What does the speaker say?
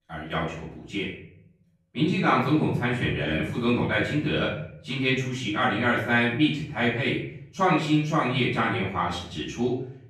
而要求补建。民进党总统参选人、副总统赖金德今天出席二零二三 Meet Taipei 创新创业嘉年华时指出